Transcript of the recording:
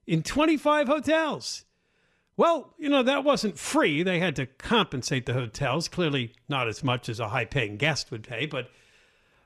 In 25 hotels. Well, you know, that wasn't free. They had to compensate the hotels. Clearly, not as much as a high paying guest would pay, but